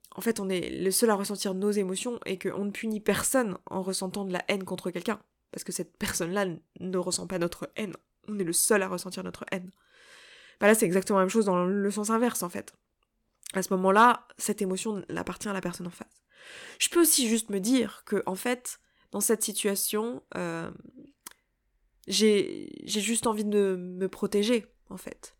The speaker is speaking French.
en fait, on est le seul à ressentir nos émotions et qu'on ne punit personne en ressentant de la haine contre quelqu'un. Parce que cette personne-là ne ressent pas notre haine. On est le seul à ressentir notre haine. Bah, là, c'est exactement la même chose dans le sens inverse, en fait. À ce moment-là, cette émotion elle appartient à la personne en face. Je peux aussi juste me dire que, en fait, dans cette situation, euh, j'ai, j'ai juste envie de me, me protéger en fait